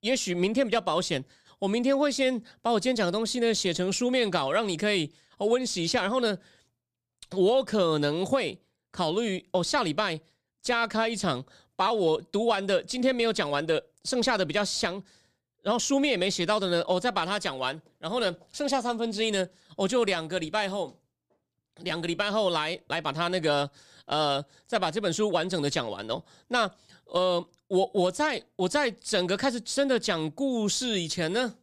也许明天比较保险，我明天会先把我今天讲的东西呢写成书面稿，让你可以、哦、温习一下，然后呢，我可能会考虑哦，下礼拜加开一场，把我读完的，今天没有讲完的，剩下的比较详，然后书面也没写到的呢，我、哦、再把它讲完，然后呢，剩下三分之一呢，我、哦、就两个礼拜后。两个礼拜后来来把它那个呃，再把这本书完整的讲完哦。那呃，我我在我在整个开始真的讲故事以前呢